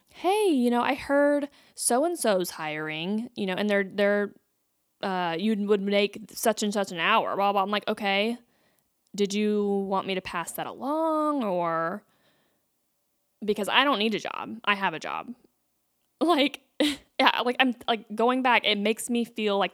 "Hey, you know, I heard so and so's hiring, you know, and they're they're uh you would make such and such an hour." blah blah. I'm like, "Okay. Did you want me to pass that along or because I don't need a job. I have a job." Like, yeah, like I'm like going back. It makes me feel